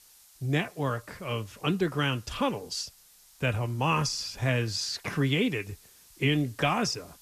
network of underground tunnels that Hamas has created in Gaza.